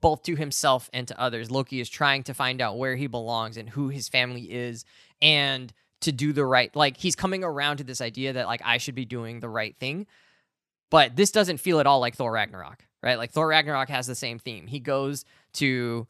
both to himself and to others Loki is trying to find out where he belongs and who his family is and to do the right like he's coming around to this idea that like I should be doing the right thing but this doesn't feel at all like Thor Ragnarok right like Thor Ragnarok has the same theme he goes to